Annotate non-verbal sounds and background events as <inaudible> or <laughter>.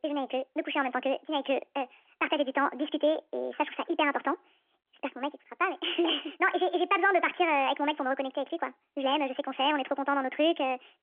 déjeuner avec eux, me coucher en même temps que, dîner avec eux, euh... Partager du temps, discuter, et ça, je trouve ça hyper important. J'espère que mon mec n'écoutera pas, mais <laughs> non. Et j'ai, et j'ai pas besoin de partir avec mon mec pour me reconnecter avec lui, quoi. Je l'aime, je sais qu'on s'aime, on est trop contents dans nos trucs.